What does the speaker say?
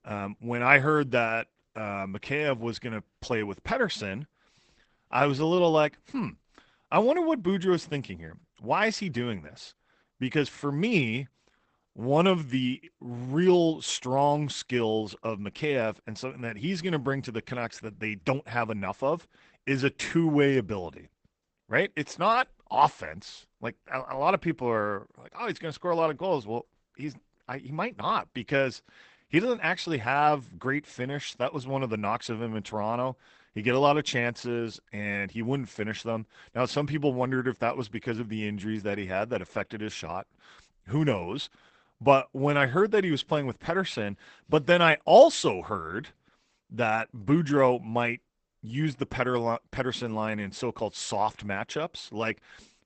Um, when I heard that uh, Mikhaev was going to play with Pedersen, I was a little like, hmm, I wonder what Boudreaux is thinking here. Why is he doing this? Because for me, one of the real strong skills of mckay and something that he's going to bring to the canucks that they don't have enough of is a two-way ability right it's not offense like a lot of people are like oh he's going to score a lot of goals well he's, I, he might not because he doesn't actually have great finish that was one of the knocks of him in toronto he get a lot of chances and he wouldn't finish them now some people wondered if that was because of the injuries that he had that affected his shot who knows but when I heard that he was playing with Pedersen, but then I also heard that Boudreau might use the Pedersen Petter- line in so called soft matchups, like